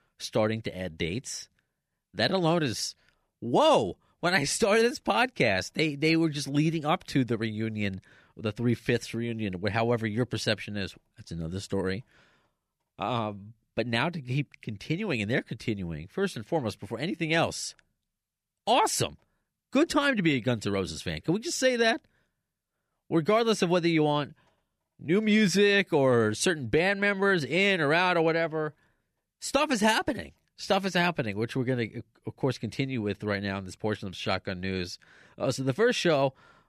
starting to add dates. That alone is, whoa. When I started this podcast, they, they were just leading up to the reunion, the three fifths reunion, however, your perception is. That's another story. Um, but now to keep continuing, and they're continuing, first and foremost, before anything else. Awesome. Good time to be a Guns N' Roses fan. Can we just say that? Regardless of whether you want new music or certain band members in or out or whatever, stuff is happening. Stuff is happening, which we're going to, of course, continue with right now in this portion of Shotgun News. Uh, so the first show